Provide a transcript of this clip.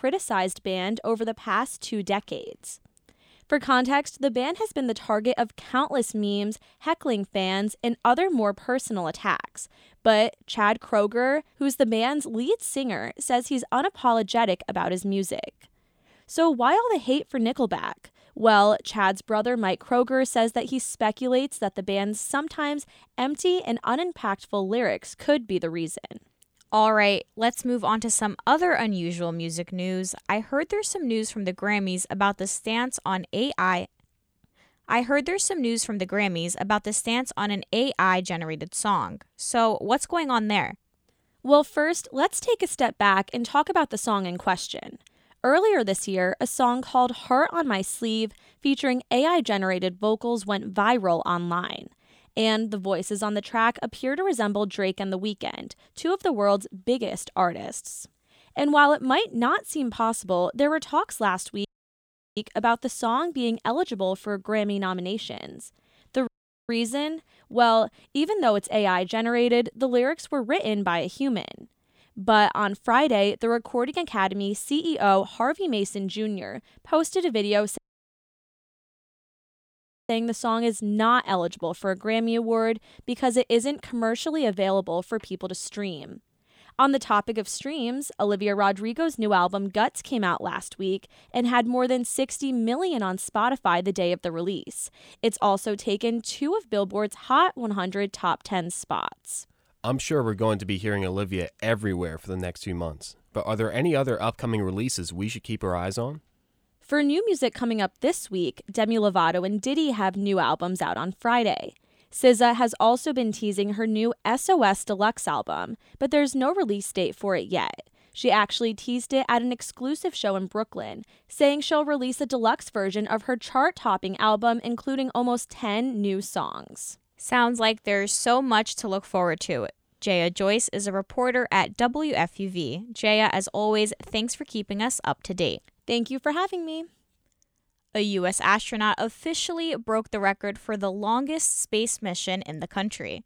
band over the past two decades. For context, the band has been the target of countless memes, heckling fans, and other more personal attacks. But Chad Kroger, who's the band's lead singer, says he's unapologetic about his music. So, why all the hate for Nickelback? Well, Chad's brother Mike Kroger says that he speculates that the band's sometimes empty and unimpactful lyrics could be the reason. All right, let's move on to some other unusual music news. I heard there's some news from the Grammys about the stance on AI. I heard there's some news from the Grammys about the stance on an AI-generated song. So, what's going on there? Well, first, let's take a step back and talk about the song in question. Earlier this year, a song called Heart on My Sleeve featuring AI-generated vocals went viral online. And the voices on the track appear to resemble Drake and The Weeknd, two of the world's biggest artists. And while it might not seem possible, there were talks last week about the song being eligible for Grammy nominations. The reason? Well, even though it's AI generated, the lyrics were written by a human. But on Friday, the Recording Academy CEO Harvey Mason Jr. posted a video saying the song is not eligible for a Grammy Award because it isn't commercially available for people to stream. On the topic of streams, Olivia Rodrigo's new album Guts came out last week and had more than 60 million on Spotify the day of the release. It's also taken two of Billboard's Hot 100 Top 10 spots. I'm sure we're going to be hearing Olivia everywhere for the next few months. But are there any other upcoming releases we should keep our eyes on? For new music coming up this week, Demi Lovato and Diddy have new albums out on Friday. SZA has also been teasing her new SOS Deluxe album, but there's no release date for it yet. She actually teased it at an exclusive show in Brooklyn, saying she'll release a deluxe version of her chart-topping album, including almost 10 new songs. Sounds like there's so much to look forward to. Jaya Joyce is a reporter at WFUV. Jaya, as always, thanks for keeping us up to date. Thank you for having me. A U.S. astronaut officially broke the record for the longest space mission in the country.